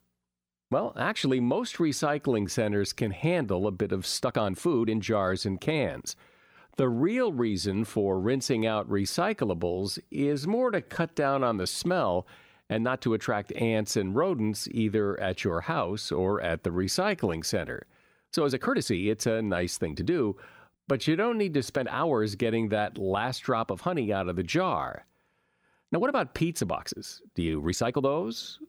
Well, actually, most recycling centers can handle a bit of stuck on food in jars and cans. The real reason for rinsing out recyclables is more to cut down on the smell and not to attract ants and rodents either at your house or at the recycling center. So, as a courtesy, it's a nice thing to do, but you don't need to spend hours getting that last drop of honey out of the jar. Now, what about pizza boxes? Do you recycle those?